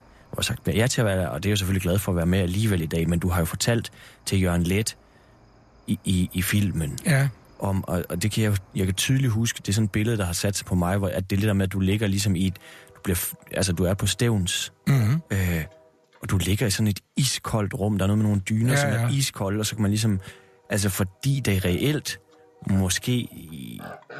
Du har sagt, ja, til at være, og det er jo selvfølgelig glad for at være med alligevel i dag, men du har jo fortalt til Jørgen Let i, i, i filmen. Ja. Om, og, og, det kan jeg, jeg kan tydeligt huske, det er sådan et billede, der har sat sig på mig, hvor at det er lidt om, at du ligger ligesom i et, du bliver, altså du er på stævns, mm-hmm. øh, og du ligger i sådan et iskoldt rum, der er noget med nogle dyner, ja, som ja. er iskold, iskoldt, og så kan man ligesom, altså fordi det er reelt, måske, i,